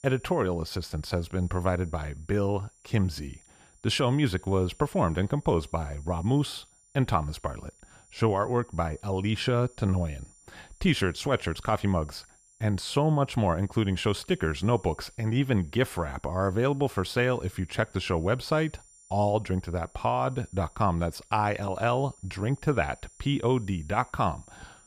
editorial assistance has been provided by bill kimsey the show music was performed and composed by rob moose and thomas bartlett show artwork by alicia tenoyan t-shirts sweatshirts coffee mugs and so much more including show stickers notebooks and even gift wrap are available for sale if you check the show website all drink to that pod.com. That's I L L drink to that pod.com,